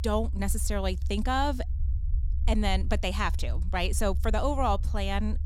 don't necessarily think of and then but they have to right so for the overall plan